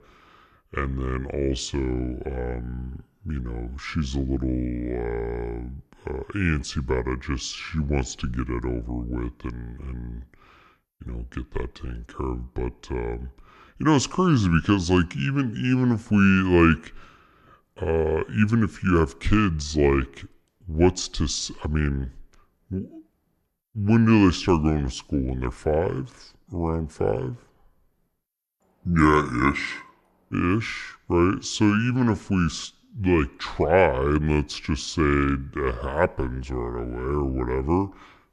And then also, um, you know, she's a little uh, uh, antsy about it. Just she wants to get it over with and, and you know get that taken care of. But um, you know, it's crazy because like even even if we like uh, even if you have kids like. What's to i mean when do they start going to school when they're five around five yeah ish ish right so even if we like try and let's just say it happens right away or whatever,